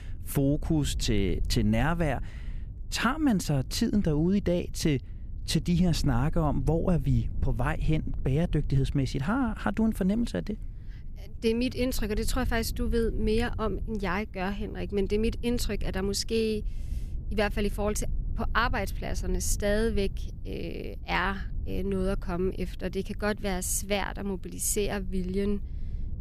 fokus, til, til nærvær. Tar man så tiden derude i dag til, til de her snakker om, hvor er vi på vej hen bæredygtighedsmæssigt? Har har du en fornemmelse af det? Det er mit indtryk, og det tror jeg faktisk, du ved mere om, end jeg gør, Henrik. Men det er mit indtryk, at der måske, i hvert fald i forhold til på arbejdspladserne, stadigvæk øh, er noget at komme efter. Det kan godt være svært at mobilisere viljen